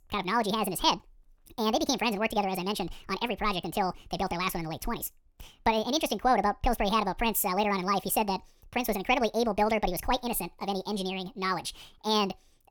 kind of knowledge he has in his head. And they became friends and worked together, as I mentioned, on every project until they built their last one in the late 20s. But a, an interesting quote about Pillsbury had about Prince uh, later on in life he said that Prince was an incredibly able builder, but he was quite innocent of any engineering knowledge. And